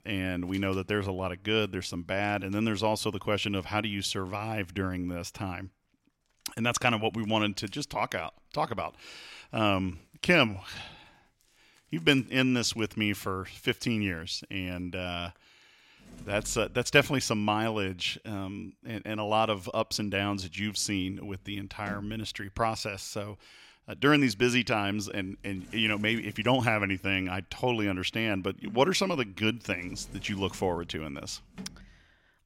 And we know that there's a lot of good, there's some bad, and then there's also the question of how do you survive during this time? And that's kind of what we wanted to just talk out, talk about. Um Kim, you've been in this with me for 15 years and uh that's uh, that's definitely some mileage um and, and a lot of ups and downs that you've seen with the entire ministry process. So during these busy times and and you know maybe if you don't have anything i totally understand but what are some of the good things that you look forward to in this